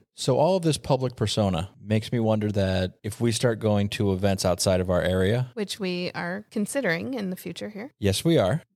so, all of this public persona makes me wonder that if we start going to events outside of our area, which we are considering in the future, here, yes, we are.